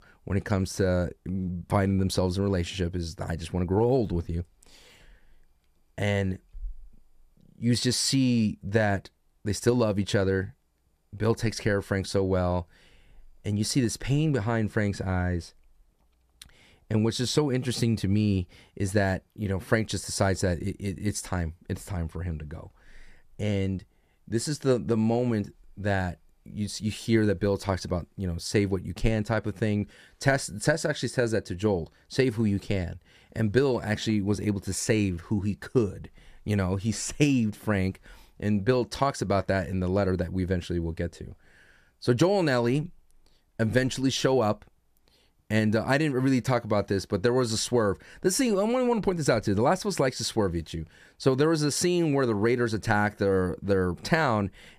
when it comes to finding themselves in a relationship is I just want to grow old with you. And you just see that they still love each other. Bill takes care of Frank so well. And you see this pain behind Frank's eyes, and what's just so interesting to me is that you know Frank just decides that it, it, it's time, it's time for him to go, and this is the the moment that you, you hear that Bill talks about you know save what you can type of thing. Tess Tess actually says that to Joel, save who you can, and Bill actually was able to save who he could. You know he saved Frank, and Bill talks about that in the letter that we eventually will get to. So Joel and Ellie. Eventually show up, and uh, I didn't really talk about this, but there was a swerve. This scene I want to point this out too: the last of Us likes to swerve at you. So there was a scene where the raiders attack their their town,